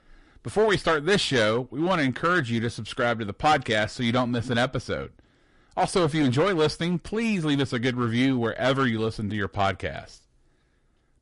Before we start this show, we want to encourage you to subscribe to the podcast so you don't miss an episode. Also, if you enjoy listening, please leave us a good review wherever you listen to your podcast.